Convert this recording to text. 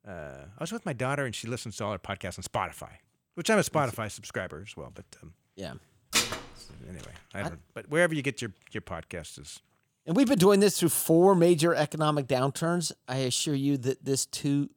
uh, i was with my daughter and she listens to all our podcasts on spotify which i'm a spotify yeah. subscriber as well but um, yeah it's, uh, anyway I I, don't, but wherever you get your your podcast is and we've been doing this through four major economic downturns. I assure you that this too